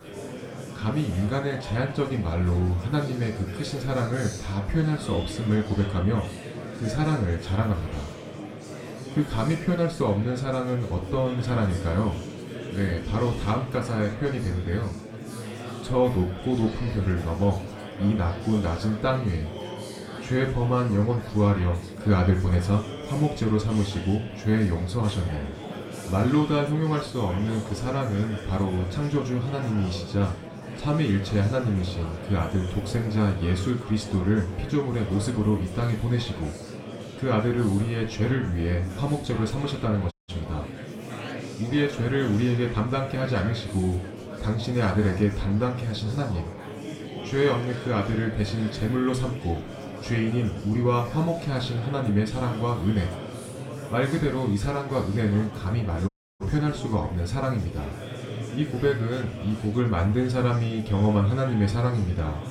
감히 인간의 제한적인 말로 하나님의 그 크신 사랑을 다 표현할 수 없음을 고백하며 그 사랑을 자랑합니다. 그 감히 표현할 수 없는 사랑은 어떤 사랑일까요? 네, 바로 다음 가사의 표현이 되는데요. 저 높고 높은 별을 넘어 이 낮고 낮은 땅 위에 죄 범한 영혼 구하려 그 아들 보내사 화목제로 삼으시고 죄 용서하셨네 말로 다 형용할 수 없는 그 사랑은 바로 창조주 하나님이시자 삼위일체 하나님이신 그 아들 독생자 예수 그리스도를 피조물의 모습으로 이 땅에 보내시고 그 아들을 우리의 죄를 위해 화목제로 삼으셨다는 것입니다. 우리의 죄를 우리에게 담당케 하지 않으시고. 당신의 아들에게 담당케 하신 하나님, 죄 없는 그 아들을 대신 제물로 삼고 죄인인 우리와 화목케 하신 하나님의 사랑과 은혜. 말 그대로 이 사랑과 은혜는 감히 말로 표현할 수가 없는 사랑입니다. 이 고백은 이 곡을 만든 사람이 경험한 하나님의 사랑입니다.